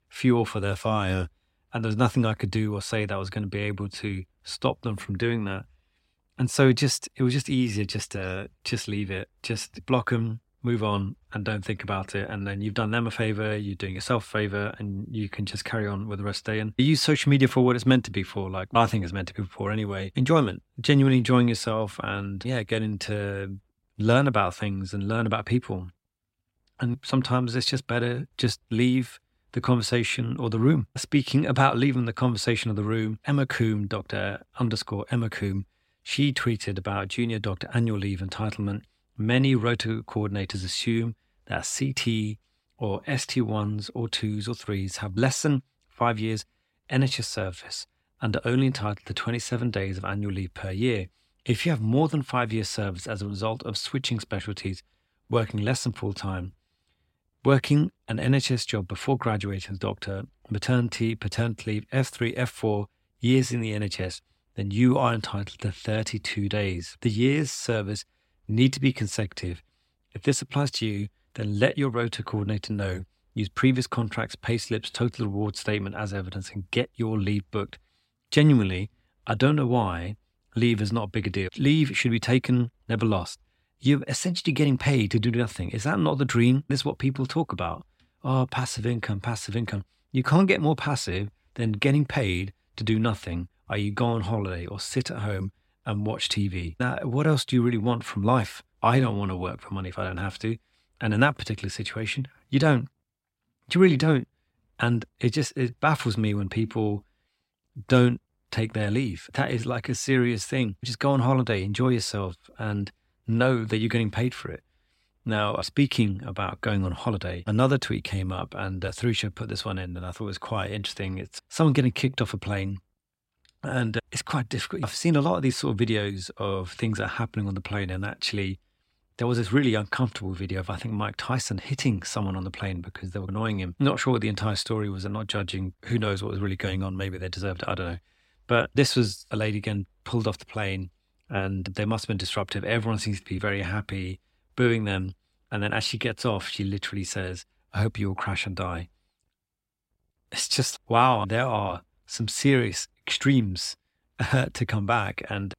fuel for their fire, yeah. and there was nothing I could do or say that I was going to be able to stop them from doing that, and so it just it was just easier just to just leave it, just block them move on and don't think about it. And then you've done them a favor, you're doing yourself a favor and you can just carry on with the rest of the day. And you use social media for what it's meant to be for. Like what I think it's meant to be for anyway. Enjoyment, genuinely enjoying yourself and yeah, getting to learn about things and learn about people. And sometimes it's just better just leave the conversation or the room. Speaking about leaving the conversation or the room, Emma Coombe, Dr. underscore Emma Coombe, she tweeted about Junior Doctor Annual Leave Entitlement. Many rotor coordinators assume that CT or ST1s or 2s or 3s have less than five years NHS service and are only entitled to 27 days of annual leave per year. If you have more than five years service as a result of switching specialties, working less than full time, working an NHS job before graduating as doctor, maternity, paternity leave, F3, F4, years in the NHS, then you are entitled to 32 days. The year's service Need to be consecutive. If this applies to you, then let your rotor coordinator know. Use previous contracts, pay slips, total reward statement as evidence and get your leave booked. Genuinely, I don't know why leave is not a bigger deal. Leave should be taken, never lost. You're essentially getting paid to do nothing. Is that not the dream? This is what people talk about. Oh, passive income, passive income. You can't get more passive than getting paid to do nothing. Are you go on holiday or sit at home? and watch TV. Now, what else do you really want from life? I don't want to work for money if I don't have to. And in that particular situation, you don't. You really don't. And it just, it baffles me when people don't take their leave. That is like a serious thing. Just go on holiday, enjoy yourself and know that you're getting paid for it. Now, speaking about going on holiday, another tweet came up and uh, Thrusha put this one in and I thought it was quite interesting. It's someone getting kicked off a plane. And it's quite difficult. I've seen a lot of these sort of videos of things that are happening on the plane and actually there was this really uncomfortable video of I think Mike Tyson hitting someone on the plane because they were annoying him. Not sure what the entire story was. I'm not judging. Who knows what was really going on. Maybe they deserved it. I don't know. But this was a lady again pulled off the plane and they must have been disruptive. Everyone seems to be very happy booing them. And then as she gets off, she literally says, I hope you all crash and die. It's just, wow, there are some serious extremes uh, to come back and